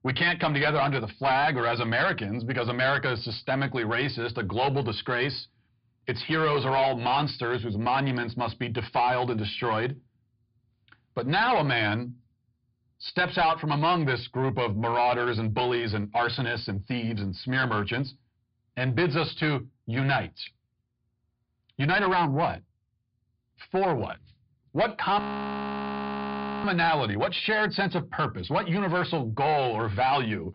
we can't come together under the flag or as Americans because America is systemically racist, a global disgrace. Its heroes are all monsters whose monuments must be defiled and destroyed. But now a man steps out from among this group of marauders and bullies and arsonists and thieves and smear merchants and bids us to unite. Unite around what? For what? What commonality, what shared sense of purpose, what universal goal or value